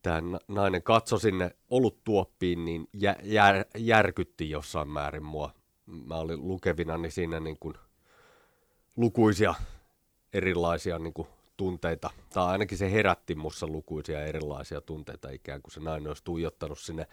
nainen katso sinne oluttuoppiin, niin jär, jär, järkytti jossain määrin mua. Mä olin lukevina, siinä niin kun, lukuisia erilaisia niin kun, Tunteita tai ainakin se herätti mussa lukuisia erilaisia tunteita ikään kuin se nainen olisi tuijottanut sinne